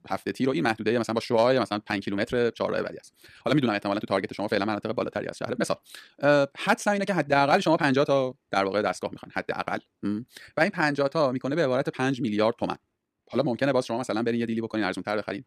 هفته تیر و این محدوده مثلا با شعاع مثلا پنج کیلومتر چهار ولی است حالا میدونم احتمالا تو تارگت شما فعلا مناطق بالاتری از شهر مثال حد اینه که حداقل شما پنجاه تا در واقع دستگاه میخواین حداقل و این پنجاه تا میکنه به عبارت پنج میلیارد تومن حالا ممکنه باز شما مثلا برین یه دیلی بکنین ارزونتر بخرین